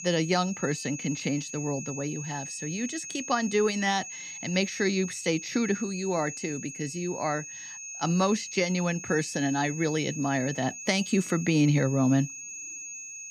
that a young person can change the world the way you have. So you just keep on doing that and make sure you stay true to who you are too because you are a most genuine person, and I really admire that. Thank you for being here, Roman.